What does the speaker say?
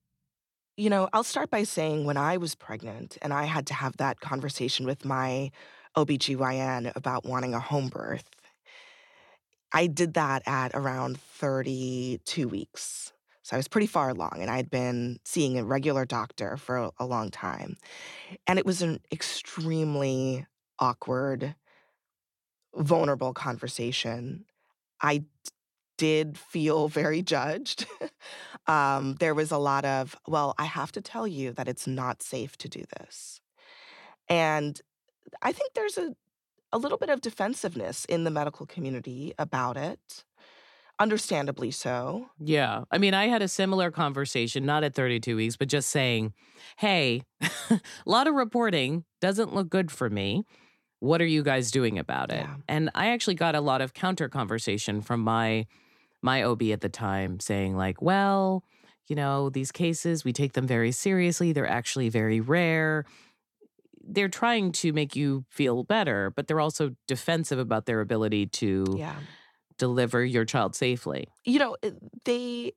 You know, I'll start by saying when I was pregnant and I had to have that conversation with my OBGYN about wanting a home birth. I did that at around 32 weeks. So I was pretty far along and I had been seeing a regular doctor for a, a long time. And it was an extremely awkward, vulnerable conversation. I d- did feel very judged. um, there was a lot of, well, I have to tell you that it's not safe to do this. And I think there's a, a little bit of defensiveness in the medical community about it understandably so yeah i mean i had a similar conversation not at 32 weeks but just saying hey a lot of reporting doesn't look good for me what are you guys doing about it yeah. and i actually got a lot of counter conversation from my my ob at the time saying like well you know these cases we take them very seriously they're actually very rare they're trying to make you feel better but they're also defensive about their ability to yeah. deliver your child safely you know they